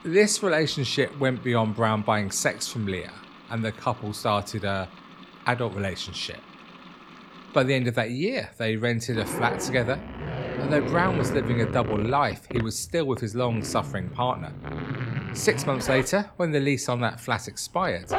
This relationship went beyond Brown buying sex from Leah and the couple started a adult relationship. By the end of that year, they rented a flat together, although Brown was living a double life. He was still with his long-suffering partner. 6 months later, when the lease on that flat expired,